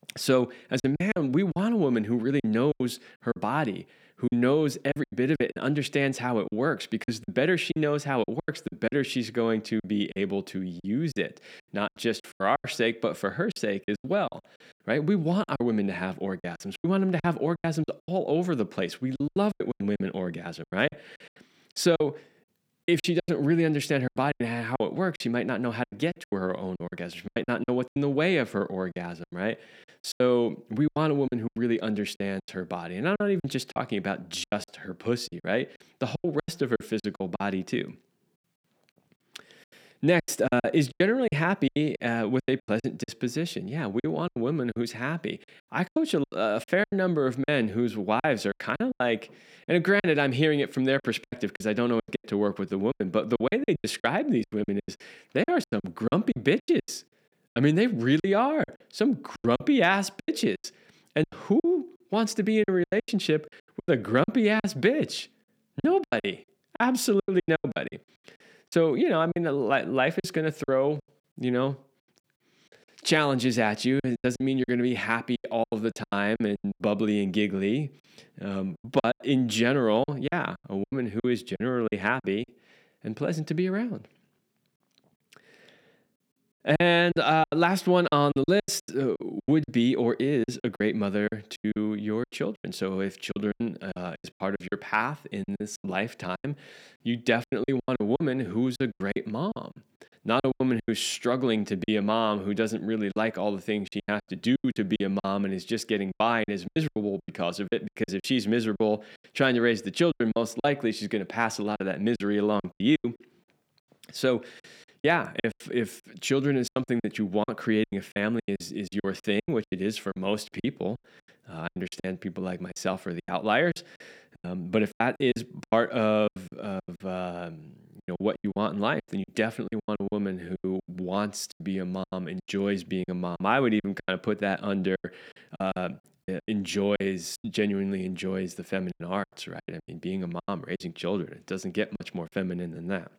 so as a man we want a woman who really knows her body who knows every bit of it and understands how it works because the better she knows how it works the better she's going to be able to use it not just for our sake but for her sake as well right we want our women to have orgasms we want them to have orgasms all over the place we love it when women orgasm right so if she doesn't really understand her body and how it works she might not know how to get to her own orgasm she might not know what's in the way of her orgasm right so, we want a woman who really understands her body. And I'm not even just talking about just her pussy, right? The whole rest of her physical body, too. Next, uh, is generally happy uh, with a pleasant disposition. Yeah, we want a woman who's happy. I coach a, a fair number of men whose wives are kind of like, and granted, I'm hearing it from their perspective because I don't always get to work with the woman, but the way they describe these women is they are some grumpy bitches. I mean, they really are some grumpy ass bitches. And who wants to be in a relationship with a grumpy ass bitch? Nobody. Absolutely nobody. So, you know, I mean, life is going to throw, you know, challenges at you. It doesn't mean you're going to be happy all of the time and bubbly and giggly. Um, but in general, yeah, a woman who is generally happy and pleasant to be around. And uh, last one on the list uh, would be or is a great mother to your children. So, if children uh, is part of your path in this lifetime, you definitely want a woman who's a great mom, not a woman who's struggling to be a mom, who doesn't really like all the things she has to do to be a mom and is just getting by and is miserable because of it. Because if she's miserable trying to raise the children, most likely she's going to pass a lot of that misery along to you. So, yeah, if if children is something that you want, creating a family is is your thing, which it is for most people. Uh, I understand people like myself are the outliers, um, but if that is part of of um, you know what you want in life, then you definitely want a woman who wants to be a mom, enjoys being a mom. I would even kind of put that under uh, enjoys genuinely enjoys the feminine arts. Right? I mean, being a mom, raising children—it doesn't get much more feminine than that.